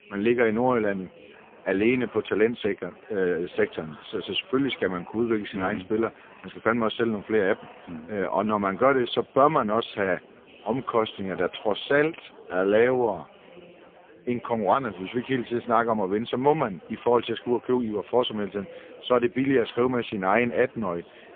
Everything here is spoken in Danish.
man ligger i Nordjylland jo alene på talentsektoren, uh, sektoren, så, så selvfølgelig skal man kunne udvikle sin mm-hmm. egne spillere. Man skal fandme også selv nogle flere af dem. Mm-hmm. Uh, og når man gør det, så bør man også have omkostninger, der trods alt er lavere, en konkurrence. Hvis vi ikke hele tiden snakker om at vinde, så må man i forhold til at skulle og købe Ivar Foss hele tiden, så er det billigere at skrive med sin egen 18 øre